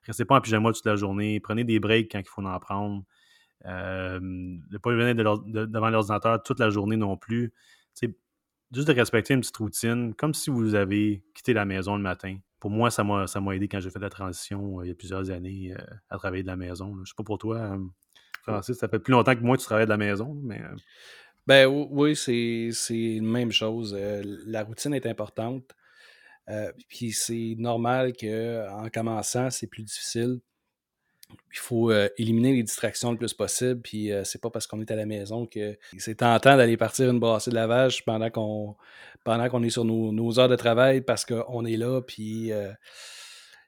Restez pas en pyjama toute la journée. Prenez des breaks quand il faut en prendre. Ne euh, pas venir de leur, de, devant l'ordinateur toute la journée non plus. T'sais, juste de respecter une petite routine, comme si vous avez quitté la maison le matin. Pour moi, ça m'a, ça m'a aidé quand j'ai fait la transition euh, il y a plusieurs années euh, à travailler de la maison. Je ne sais pas pour toi, euh, Francis. Ça fait plus longtemps que moi que tu travailles de la maison, mais. Ben oui, oui, c'est la même chose. La routine est importante. Euh, puis c'est normal qu'en commençant, c'est plus difficile. Il faut euh, éliminer les distractions le plus possible. Puis euh, c'est pas parce qu'on est à la maison que c'est tentant d'aller partir une brassée de lavage pendant qu'on pendant qu'on est sur nos, nos heures de travail parce qu'on est là. Puis euh,